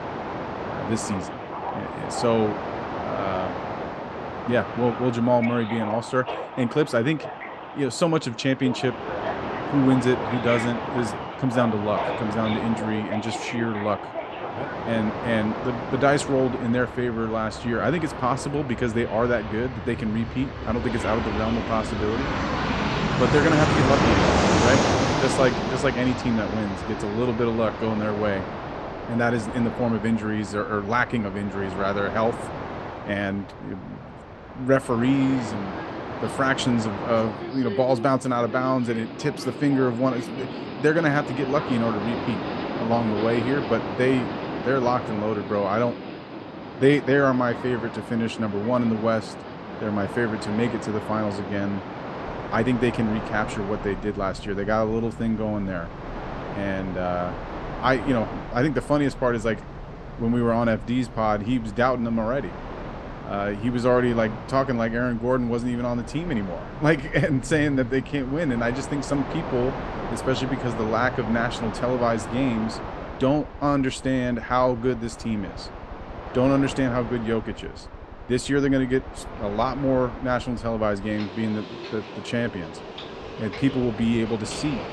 uh, this season. So, uh, yeah, will, will Jamal Murray be an all star? And Clips, I think you know, so much of championship, who wins it, who doesn't, is comes down to luck, comes down to injury and just sheer luck. Yep. And and the, the dice rolled in their favor last year. I think it's possible because they are that good that they can repeat. I don't think it's out of the realm of possibility. But they're going to have to get lucky again, right? Just like just like any team that wins gets a little bit of luck going their way. And that is in the form of injuries or, or lacking of injuries rather, health and referees and the fractions of of you know balls bouncing out of bounds and it tips the finger of one they're going to have to get lucky in order to repeat along the way here, but they they're locked and loaded bro i don't they they are my favorite to finish number one in the west they're my favorite to make it to the finals again i think they can recapture what they did last year they got a little thing going there and uh i you know i think the funniest part is like when we were on fd's pod he was doubting them already uh he was already like talking like aaron gordon wasn't even on the team anymore like and saying that they can't win and i just think some people especially because the lack of national televised games don't understand how good this team is don't understand how good jokic is this year they're going to get a lot more national televised games being the, the the champions and people will be able to see